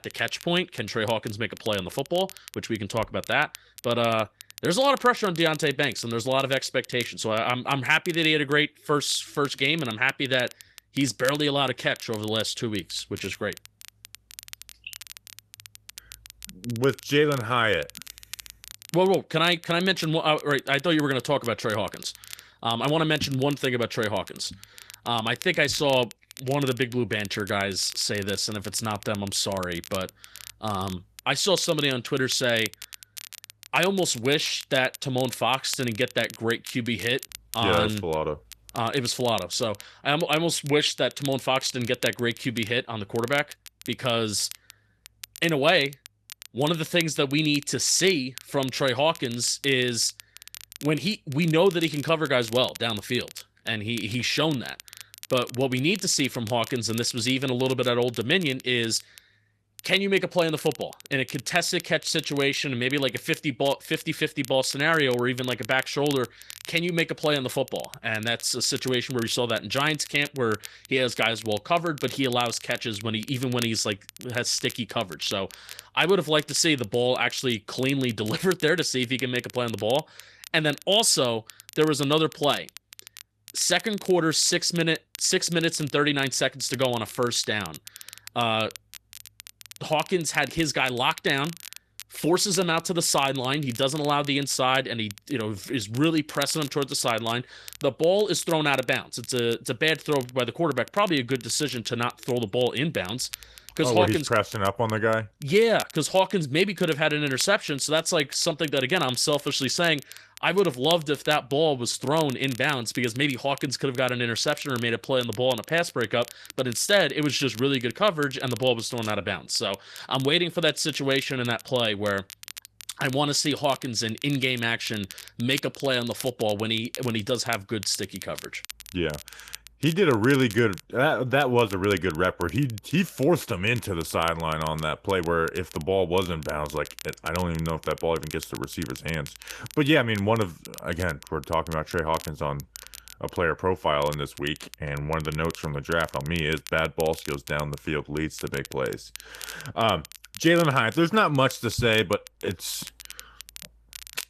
the catch point, can Trey Hawkins make a play on the football, which we can talk about that. But uh, there's a lot of pressure on Deontay Banks and there's a lot of expectation. So I, I'm, I'm happy that he had a great first, first game and I'm happy that he's barely allowed a catch over the last two weeks, which is great. With Jalen Hyatt. Well, whoa! Well, can I can I mention? What, uh, right, I thought you were going to talk about Trey Hawkins. Um, I want to mention one thing about Trey Hawkins. Um, I think I saw one of the Big Blue Banter guys say this, and if it's not them, I'm sorry, but um, I saw somebody on Twitter say, "I almost wish that Tamon Fox didn't get that great QB hit." On, yeah, it was full-auto. Uh It was full-auto. So I, I almost wish that Tamon Fox didn't get that great QB hit on the quarterback because, in a way one of the things that we need to see from Trey Hawkins is when he we know that he can cover guys well down the field and he he's shown that but what we need to see from Hawkins and this was even a little bit at old dominion is can you make a play on the football in a contested catch situation maybe like a 50 ball 50 ball scenario or even like a back shoulder can you make a play on the football and that's a situation where we saw that in Giants camp where he has guys well covered but he allows catches when he even when he's like has sticky coverage so i would have liked to see the ball actually cleanly delivered there to see if he can make a play on the ball and then also there was another play second quarter 6 minute 6 minutes and 39 seconds to go on a first down uh Hawkins had his guy locked down, forces him out to the sideline. He doesn't allow the inside and he, you know, is really pressing him towards the sideline. The ball is thrown out of bounds. It's a it's a bad throw by the quarterback, probably a good decision to not throw the ball in bounds. Because oh, Hawkins crashing up on the guy. Yeah, because Hawkins maybe could have had an interception. So that's like something that again, I'm selfishly saying, I would have loved if that ball was thrown in bounds because maybe Hawkins could have got an interception or made a play on the ball on a pass breakup. But instead, it was just really good coverage and the ball was thrown out of bounds. So I'm waiting for that situation in that play where I want to see Hawkins in in game action make a play on the football when he when he does have good sticky coverage. Yeah. He did a really good. That, that was a really good rep where he he forced him into the sideline on that play where if the ball was not bounds, like it, I don't even know if that ball even gets to the receiver's hands. But yeah, I mean, one of again we're talking about Trey Hawkins on a player profile in this week, and one of the notes from the draft on me is bad ball skills down the field leads to big plays. Um, Jalen Hyatt, there's not much to say, but it's